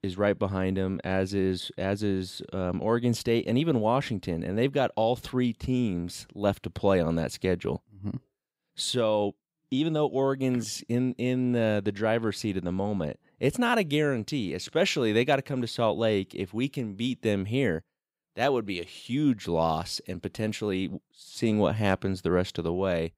Is right behind them, as is as is um, Oregon State and even Washington, and they've got all three teams left to play on that schedule. Mm-hmm. So even though Oregon's in in the, the driver's seat at the moment, it's not a guarantee. Especially they got to come to Salt Lake. If we can beat them here, that would be a huge loss, and potentially seeing what happens the rest of the way.